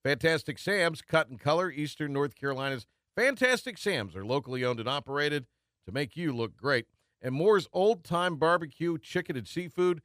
fantastic sam's cut and color eastern north carolina's fantastic sam's are locally owned and operated to make you look great and moore's old time barbecue chicken and seafood.